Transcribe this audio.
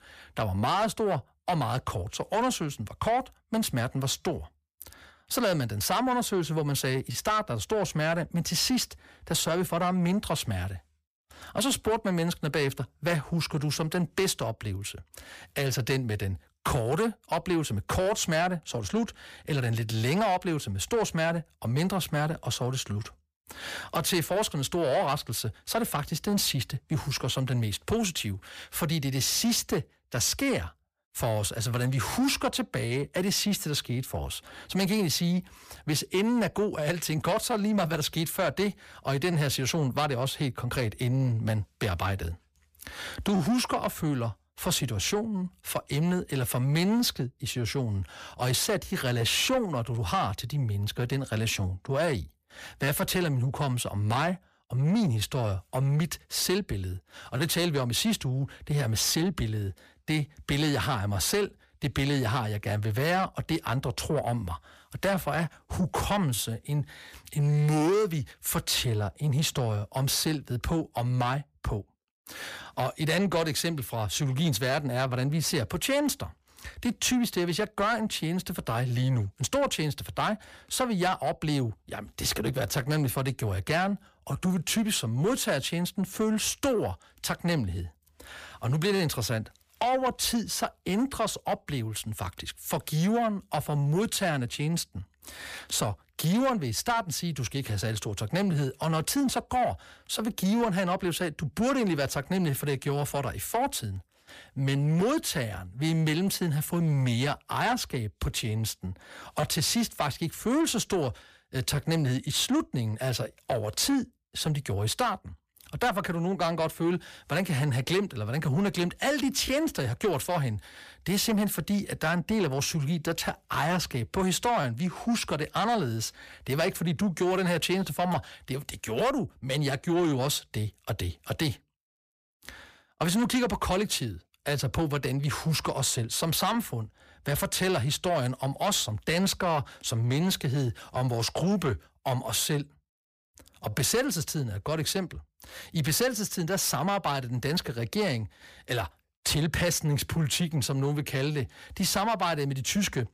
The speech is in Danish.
Der var meget stor og meget kort. Så undersøgelsen var kort, men smerten var stor. Så lavede man den samme undersøgelse, hvor man sagde, at i starten er der stor smerte, men til sidst, der sørger vi for, at der er mindre smerte. Og så spurgte man menneskene bagefter, hvad husker du som den bedste oplevelse? Altså den med den. Korte oplevelse med kort smerte, så er det slut. Eller den lidt længere oplevelse med stor smerte og mindre smerte, og så er det slut. Og til forskernes store overraskelse, så er det faktisk den sidste, vi husker som den mest positive. Fordi det er det sidste, der sker for os. Altså hvordan vi husker tilbage af det sidste, der skete for os. Så man kan egentlig sige, hvis enden er god af er alting godt, så lige meget hvad der skete før det. Og i den her situation var det også helt konkret, inden man bearbejdede. Du husker og føler. For situationen, for emnet eller for mennesket i situationen, og især de relationer, du har til de mennesker i den relation, du er i. Hvad fortæller min hukommelse om mig og min historie og mit selvbillede? Og det talte vi om i sidste uge, det her med selvbillede, det billede, jeg har af mig selv, det billede, jeg har, jeg gerne vil være, og det, andre tror om mig. Og derfor er hukommelse en, en måde, vi fortæller en historie om selvet på om mig. Og et andet godt eksempel fra psykologiens verden er, hvordan vi ser på tjenester. Det er typisk det, at hvis jeg gør en tjeneste for dig lige nu, en stor tjeneste for dig, så vil jeg opleve, jamen det skal du ikke være taknemmelig for, det gjorde jeg gerne, og du vil typisk som modtager af tjenesten føle stor taknemmelighed. Og nu bliver det interessant. Over tid så ændres oplevelsen faktisk for giveren og for modtageren af tjenesten. Så giveren vil i starten sige, at du skal ikke have særlig stor taknemmelighed, og når tiden så går, så vil giveren have en oplevelse af, at du burde egentlig være taknemmelig for det, jeg gjorde for dig i fortiden. Men modtageren vil i mellemtiden have fået mere ejerskab på tjenesten, og til sidst faktisk ikke føle så stor eh, taknemmelighed i slutningen, altså over tid, som de gjorde i starten. Og derfor kan du nogle gange godt føle, hvordan kan han have glemt, eller hvordan kan hun have glemt alle de tjenester, jeg har gjort for hende. Det er simpelthen fordi, at der er en del af vores psykologi, der tager ejerskab på historien. Vi husker det anderledes. Det var ikke fordi, du gjorde den her tjeneste for mig. Det gjorde du, men jeg gjorde jo også det og det og det. Og hvis vi nu kigger på kollektivet, altså på hvordan vi husker os selv som samfund, hvad fortæller historien om os som danskere, som menneskehed, om vores gruppe, om os selv? Og besættelsestiden er et godt eksempel. I besættelsestiden der samarbejdede den danske regering, eller tilpasningspolitikken, som nogen vil kalde det, de samarbejdede med de tyske,